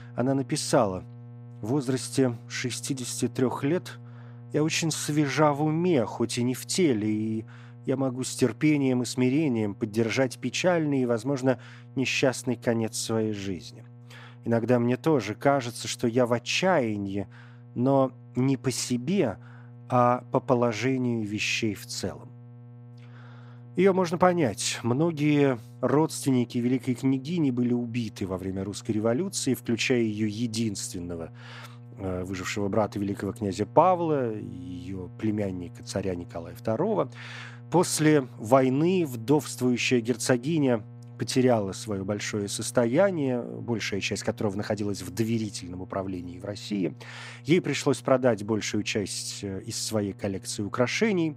она написала «В возрасте 63 лет я очень свежа в уме, хоть и не в теле, и я могу с терпением и смирением поддержать печальный и, возможно, несчастный конец своей жизни. Иногда мне тоже кажется, что я в отчаянии, но не по себе, а по положению вещей в целом. Ее можно понять. Многие родственники великой княгини были убиты во время русской революции, включая ее единственного выжившего брата великого князя Павла, ее племянника царя Николая II. После войны вдовствующая герцогиня потеряла свое большое состояние, большая часть которого находилась в доверительном управлении в России. Ей пришлось продать большую часть из своей коллекции украшений.